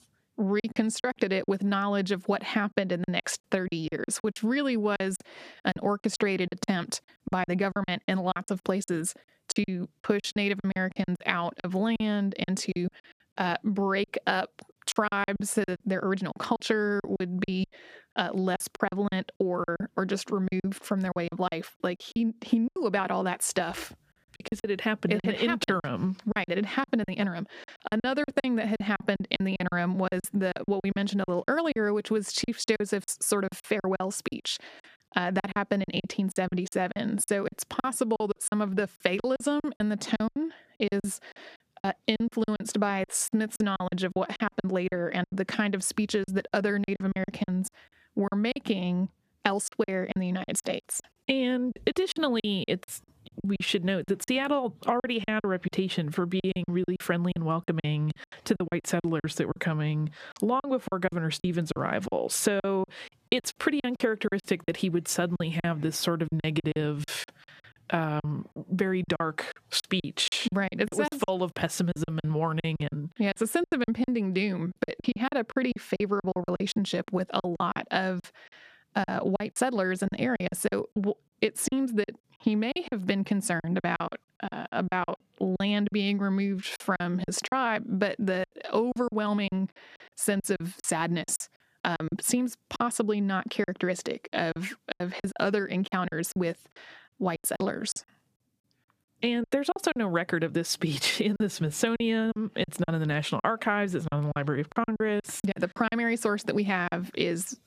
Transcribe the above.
reconstructed it with knowledge of what happened in the next thirty years, which really was an orchestrated attempt by the government in lots of places to push Native Americans out of land and to uh, break up tribes so that their original culture would be uh, less prevalent or or just removed from their way of life. Like he he knew about all that stuff because it had happened it in had the happened. interim right it had happened in the interim another thing that had happened in the interim was the what we mentioned a little earlier which was chief joseph's sort of farewell speech uh, that happened in 1877 so it's possible that some of the fatalism in the tone is uh, influenced by smith's knowledge of what happened later and of the kind of speeches that other native americans were making elsewhere in the united states and additionally it's we should note that Seattle already had a reputation for being really friendly and welcoming to the white settlers that were coming long before Governor Stevens' arrival. So, it's pretty uncharacteristic that he would suddenly have this sort of negative, um, very dark speech. Right. It that says, was full of pessimism and warning, and yeah, it's a sense of impending doom. But he had a pretty favorable relationship with a lot of uh, white settlers in the area. So it seems that. He may have been concerned about uh, about land being removed from his tribe, but the overwhelming sense of sadness um, seems possibly not characteristic of, of his other encounters with white settlers. And there's also no record of this speech in the Smithsonian. It's not in the National Archives. It's not in the Library of Congress. Yeah, the primary source that we have is